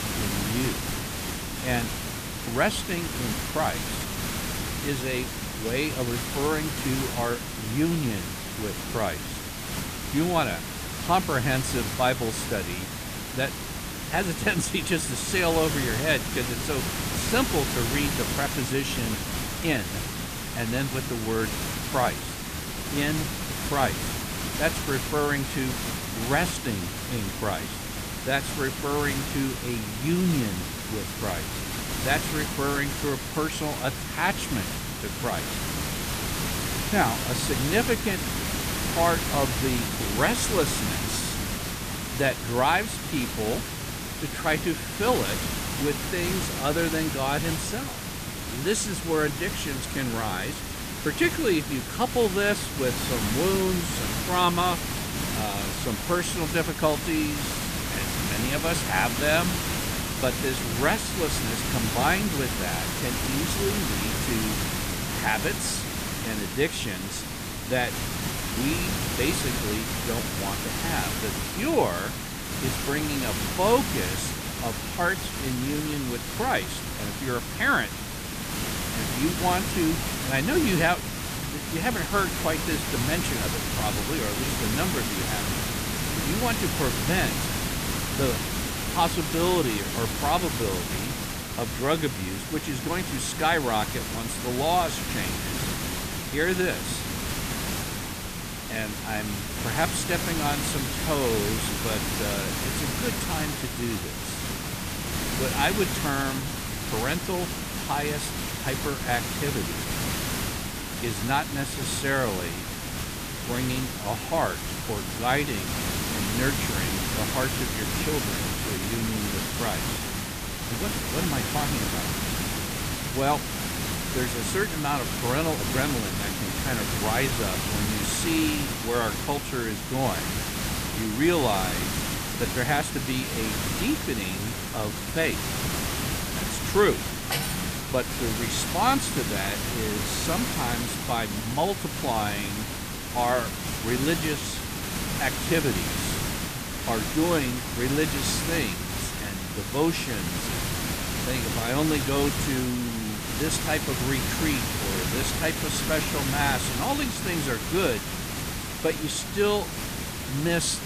in you. And resting in Christ is a way of referring to our union with Christ. If you want a comprehensive Bible study that has a tendency just to sail over your head because it's so simple to read the preposition in, and then with the word Christ, in Christ. That's referring to resting in Christ. That's referring to a union with Christ. That's referring to a personal attachment to Christ. Now, a significant part of the restlessness that drives people to try to fill it with things other than God Himself. This is where addictions can rise, particularly if you couple this with some wounds, some trauma, uh, some personal difficulties, and many of us have them. But this restlessness combined with that can easily lead to habits and addictions that we basically don't want to have. The cure is bringing a focus of hearts in union with Christ. And if you're a parent, and if you want to, and i know you, have, you haven't heard quite this dimension of it, probably, or at least a number of you haven't, if you want to prevent the possibility or probability of drug abuse, which is going to skyrocket once the laws changes, hear this. and i'm perhaps stepping on some toes, but uh, it's a good time to do this. what i would term parental, pious, Hyperactivity is not necessarily bringing a heart or guiding and nurturing the hearts of your children to a union with Christ. And what, what am I talking about? Well, there's a certain amount of parental adrenaline that can kind of rise up when you see where our culture is going. You realize that there has to be a deepening of faith. That's true. But the response to that is sometimes by multiplying our religious activities, our doing religious things and devotions, and think if I only go to this type of retreat or this type of special mass and all these things are good, but you still miss